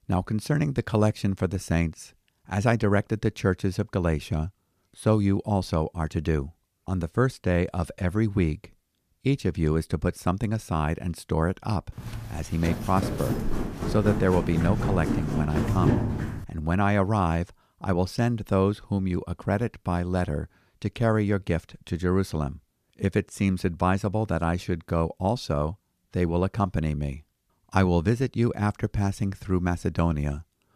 Now, concerning the collection for the saints, as I directed the churches of Galatia, so you also are to do. On the first day of every week, each of you is to put something aside and store it up, as he may prosper, so that there will be no collecting when I come. And when I arrive, I will send those whom you accredit by letter to carry your gift to Jerusalem. If it seems advisable that I should go also, they will accompany me. I will visit you after passing through Macedonia,